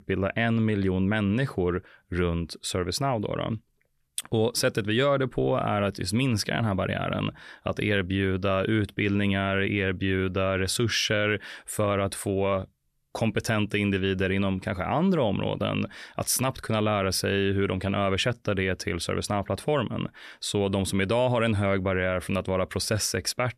en miljon människor runt ServiceNow. Då då. Och sättet vi gör det på är att just minska den här barriären, att erbjuda utbildningar, erbjuda resurser för att få kompetenta individer inom kanske andra områden, att snabbt kunna lära sig hur de kan översätta det till serviceNow plattformen Så de som idag har en hög barriär från att vara